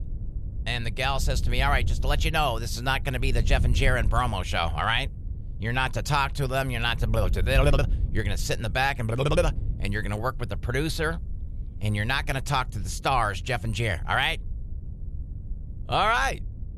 and the gal says to me, "All right, just to let you know, this is not going to be the Jeff and Jaren and Bromo show. All right, you're not to talk to them. You're not to blah blah blah. You're going to sit in the back and blah blah blah, and you're going to work with the producer, and you're not going to talk to the stars, Jeff and Jaren. All right." All right.